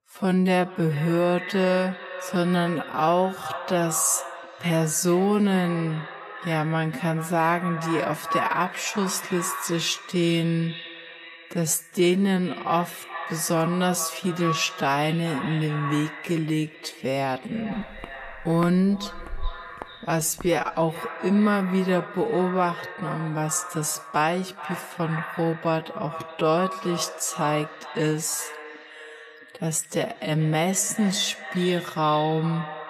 von der Behörde, sondern auch, dass Personen, ja man kann sagen, die auf der Abschussliste stehen, dass denen oft besonders viele Steine in den Weg gelegt werden. Und was wir auch immer wieder beobachten und was das Beispiel von Robert auch deutlich zeigt, ist, dass der Ermessensspielraum